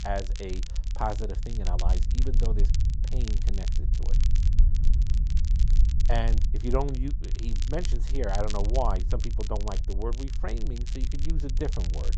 as a positive thing in our lives, even though there's pain connected to it. And if you don't, use, he mentions here, I don't know why some people don't like the word reframing, so you could use a different word.